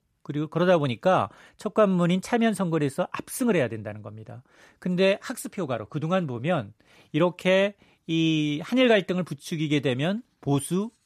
그리고 그러다 보니까 첫 관문인 차면 선거에서 압승을 해야 된다는 겁니다. 그런데 학습효과로 그동안 보면 이렇게 이 한일 갈등을 부추기게 되면 보수,